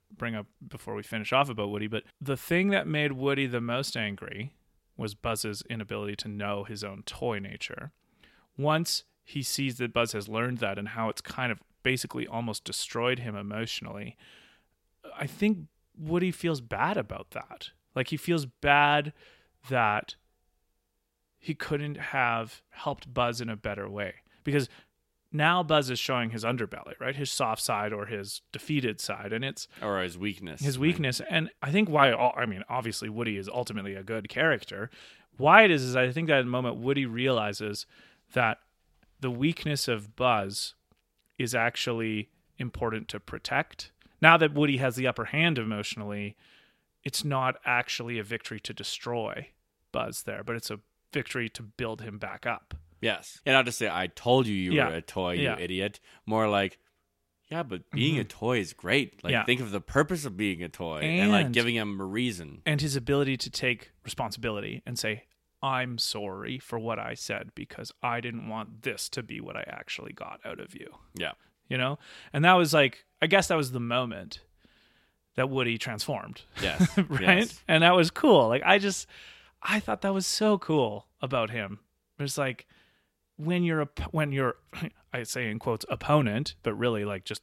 bring up before we finish off about Woody but the thing that made Woody the most angry was Buzz's inability to know his own toy nature once he sees that Buzz has learned that and how it's kind of basically almost destroyed him emotionally I think Woody feels bad about that like he feels bad that he couldn't have helped Buzz in a better way because now Buzz is showing his underbelly, right? His soft side or his defeated side. And it's, or his weakness, his right? weakness. And I think why, I mean, obviously Woody is ultimately a good character. Why it is, is I think that at the moment Woody realizes that the weakness of Buzz is actually important to protect. Now that Woody has the upper hand emotionally, it's not actually a victory to destroy Buzz there, but it's a, Victory to build him back up. Yes, and not to say I told you you yeah. were a toy, you yeah. idiot. More like, yeah, but being mm-hmm. a toy is great. Like, yeah. think of the purpose of being a toy and, and like giving him a reason and his ability to take responsibility and say, "I'm sorry for what I said because I didn't want this to be what I actually got out of you." Yeah, you know, and that was like, I guess that was the moment that Woody transformed. Yes, right, yes. and that was cool. Like, I just. I thought that was so cool about him. It's like when you're a when you're, I say in quotes opponent, but really like just